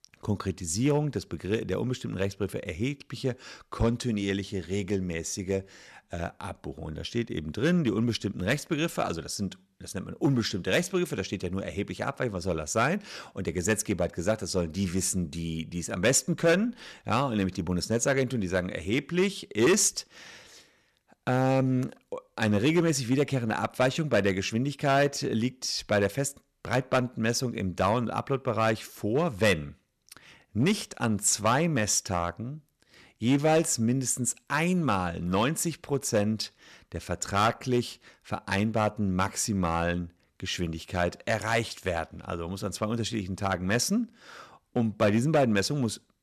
Konkretisierung des Begr- der unbestimmten Rechtsbegriffe erhebliche, kontinuierliche, regelmäßige äh, Abweichung. Da steht eben drin, die unbestimmten Rechtsbegriffe, also das sind, das nennt man unbestimmte Rechtsbegriffe, da steht ja nur erhebliche Abweichung, was soll das sein? Und der Gesetzgeber hat gesagt, das sollen die wissen, die, die es am besten können, ja, und nämlich die Bundesnetzagentur, die sagen, erheblich ist ähm, eine regelmäßig wiederkehrende Abweichung bei der Geschwindigkeit liegt bei der festen Breitbandmessung im Down- und Upload-Bereich vor, wenn nicht an zwei Messtagen jeweils mindestens einmal 90 prozent der vertraglich vereinbarten maximalen Geschwindigkeit erreicht werden also man muss an zwei unterschiedlichen Tagen messen und bei diesen beiden Messungen muss